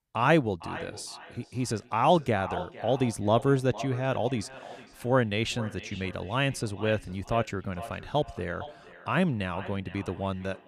i will do this he, he says i'll gather all these lovers that you had all these foreign nations that you made alliances with and you thought you were going to find help there i'm now going to be the one that